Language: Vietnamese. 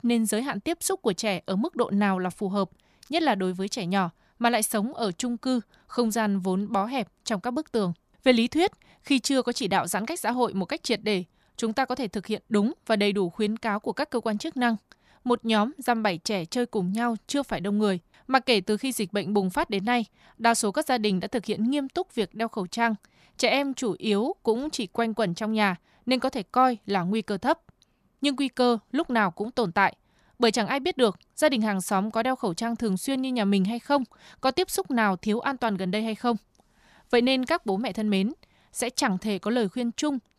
nên giới hạn tiếp xúc của trẻ ở mức độ nào là phù hợp, nhất là đối với trẻ nhỏ mà lại sống ở chung cư, không gian vốn bó hẹp trong các bức tường. Về lý thuyết, khi chưa có chỉ đạo giãn cách xã hội một cách triệt để, chúng ta có thể thực hiện đúng và đầy đủ khuyến cáo của các cơ quan chức năng một nhóm dăm bảy trẻ chơi cùng nhau chưa phải đông người mà kể từ khi dịch bệnh bùng phát đến nay đa số các gia đình đã thực hiện nghiêm túc việc đeo khẩu trang trẻ em chủ yếu cũng chỉ quanh quẩn trong nhà nên có thể coi là nguy cơ thấp nhưng nguy cơ lúc nào cũng tồn tại bởi chẳng ai biết được gia đình hàng xóm có đeo khẩu trang thường xuyên như nhà mình hay không có tiếp xúc nào thiếu an toàn gần đây hay không vậy nên các bố mẹ thân mến sẽ chẳng thể có lời khuyên chung